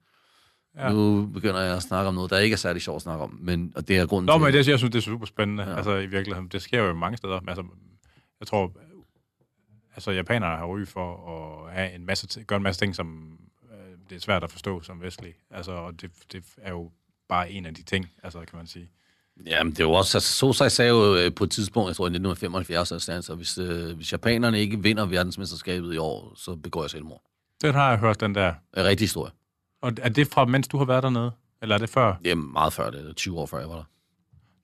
Ja. Nu begynder jeg at snakke om noget, der ikke er særlig sjovt at snakke om. Men, og det er grunden Nå, til... Nå, men jeg synes, det er super spændende. Ja. Altså, i virkeligheden. Det sker jo i mange steder. Men altså, jeg tror... Altså, japanere har ryg for at have en masse, gøre en masse ting, som det er svært at forstå som vestlig. Altså, og det, det er jo bare en af de ting, altså, kan man sige. Jamen, det er altså, så så Sosai sagde jo på et tidspunkt, jeg tror i 1975, at så hvis, øh, hvis japanerne ikke vinder verdensmesterskabet i år, så begår jeg selv mor. Den har jeg hørt, den der. rigtig stor. Og er det fra, mens du har været dernede? Eller er det før? Jamen, meget før. Det er 20 år før, jeg var